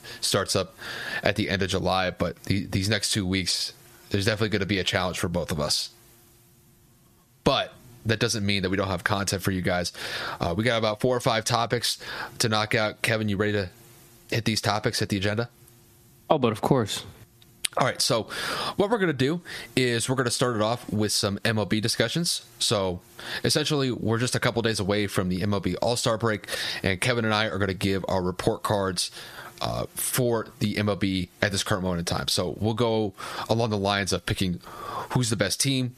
starts up at the end of july but the, these next two weeks there's definitely going to be a challenge for both of us but that doesn't mean that we don't have content for you guys uh, we got about four or five topics to knock out kevin you ready to hit these topics at the agenda oh but of course all right so what we're going to do is we're going to start it off with some mob discussions so essentially we're just a couple of days away from the mob all star break and kevin and i are going to give our report cards uh, for the MLB at this current moment in time. So, we'll go along the lines of picking who's the best team